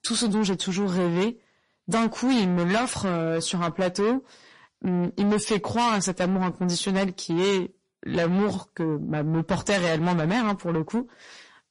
tout ce dont j'ai toujours rêvé, d'un coup, il me l'offre euh, sur un plateau. Euh, il me fait croire à cet amour inconditionnel qui est l'amour que ma, me portait réellement ma mère, hein, pour le coup,